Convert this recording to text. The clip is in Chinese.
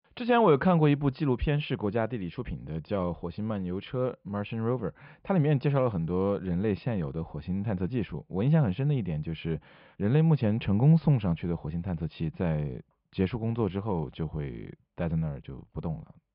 嗯、之前我有看过一部纪录片，是国家地理出品的，叫《火星漫游车》（Martian Rover），它里面介绍了很多人类现有的火星探测技术。我印象很深的一点就是，人类目前成功送上去的火星探测器在。结束工作之后，就会待在那儿就不动了